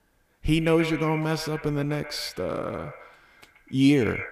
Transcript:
He knows you're gonna mess up in the next uh, year,